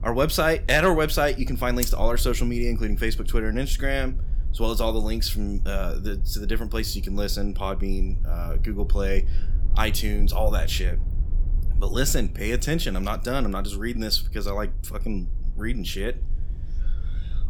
Our website, at our website, you can find links to all our social media, including Facebook, Twitter, and Instagram, as well as all the links from, uh, the, to the different places you can listen, Podbean, uh, Google Play, iTunes, all that shit. But listen, pay attention. I'm not done. I'm not just reading this because I like fucking reading shit. On